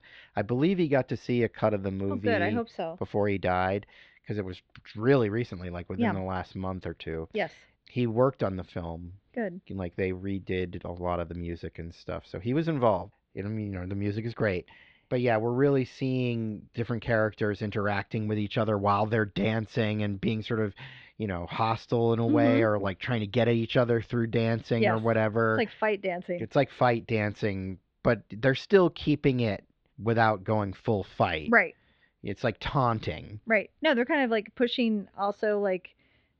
I believe he got to see a cut of the movie. Oh, good. I hope so. before he died because it was really recently, like within yeah. the last month or two. Yes, he worked on the film. good. like they redid a lot of the music and stuff. So he was involved. I mean, you know the music is great. But yeah, we're really seeing different characters interacting with each other while they're dancing and being sort of, you know, hostile in a mm-hmm. way or like trying to get at each other through dancing yes. or whatever. It's like fight dancing. It's like fight dancing, but they're still keeping it without going full fight. Right. It's like taunting. Right. No, they're kind of like pushing also like